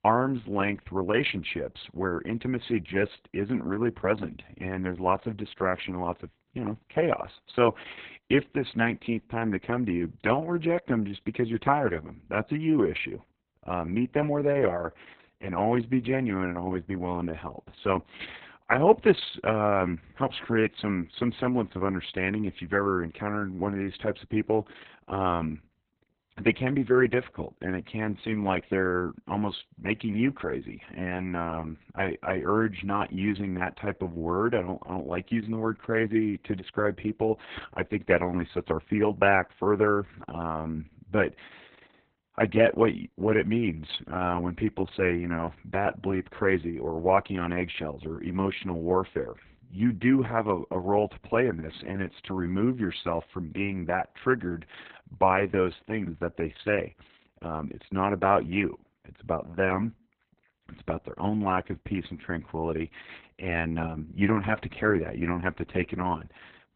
arm's length relationships where intimacy just isn't really present and there's lots of distraction and lots of you know chaos so if this 19th time they come to you don't reject them just because you're tired of them that's a you issue uh, meet them where they are and always be genuine and always be willing to help so i hope this um, helps create some some semblance of understanding if you've ever encountered one of these types of people um, they can be very difficult and it can seem like they're almost making you crazy. And um, I, I urge not using that type of word. I don't, I don't like using the word crazy to describe people. I think that only sets our field back further. Um, but I get what, what it means uh, when people say, you know, bat bleep crazy or walking on eggshells or emotional warfare. You do have a, a role to play in this, and it's to remove yourself from being that triggered by those things that they say. Um, it's not about you; it's about them. It's about their own lack of peace and tranquility, and um, you don't have to carry that. You don't have to take it on.